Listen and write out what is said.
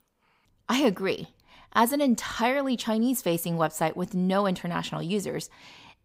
I agree. As an entirely Chinese facing website with no international users,